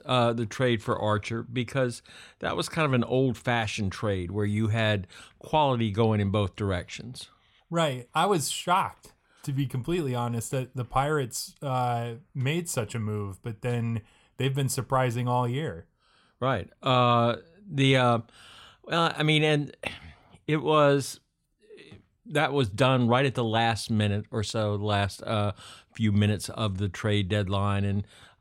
uh, the trade for Archer, because that was kind of an old fashioned trade where you had quality going in both directions. Right. I was shocked. To be completely honest, that the pirates uh, made such a move, but then they've been surprising all year, right? Uh, the uh, well, I mean, and it was that was done right at the last minute or so, the last uh, few minutes of the trade deadline, and